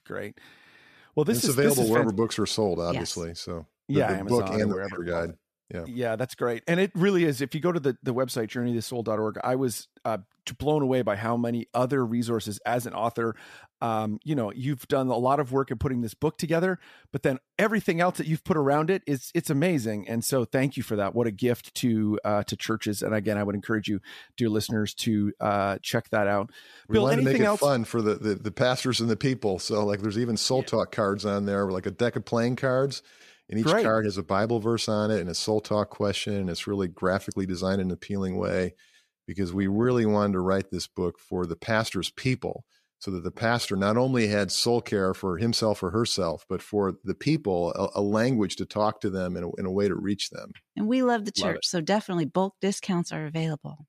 great well this it's is available this is wherever friends- books are sold obviously yes. so the, yeah the book and wherever the guide yeah yeah that's great and it really is if you go to the the website journey of the soul.org i was uh, Blown away by how many other resources as an author, um, you know, you've done a lot of work in putting this book together. But then everything else that you've put around it is—it's amazing. And so, thank you for that. What a gift to uh, to churches. And again, I would encourage you, dear listeners, to uh, check that out. We Bill, wanted to make it else? fun for the, the the pastors and the people. So, like, there's even soul yeah. talk cards on there. Like a deck of playing cards, and each right. card has a Bible verse on it and a soul talk question, and it's really graphically designed in an appealing way because we really wanted to write this book for the pastor's people so that the pastor not only had soul care for himself or herself but for the people a, a language to talk to them in and in a way to reach them and we love the church love so definitely bulk discounts are available